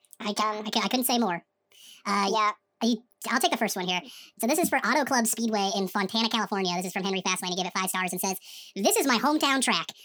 I can't. Um, I, can't I couldn't say more. uh Yeah, you. you I'll take the first one here. So, this is for Auto Club Speedway in Fontana, California. This is from Henry Fastlane. He gave it five stars and says, This is my hometown track.